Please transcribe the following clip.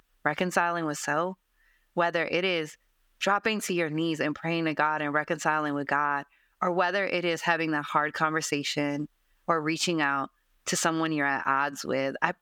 reconciling with self, whether it is dropping to your knees and praying to God and reconciling with God, or whether it is having that hard conversation or reaching out to someone you're at odds with. I